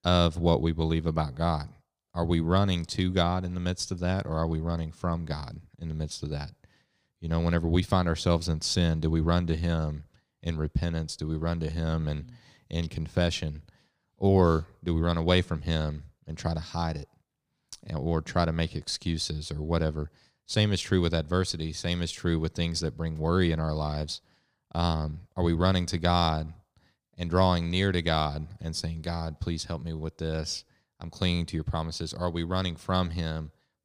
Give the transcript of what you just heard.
of what we believe about god are we running to god in the midst of that or are we running from god in the midst of that you know whenever we find ourselves in sin do we run to him in repentance do we run to him in, mm-hmm. in confession or do we run away from him and try to hide it or try to make excuses or whatever. Same is true with adversity. Same is true with things that bring worry in our lives. Um, are we running to God and drawing near to God and saying, God, please help me with this? I'm clinging to your promises. Are we running from Him,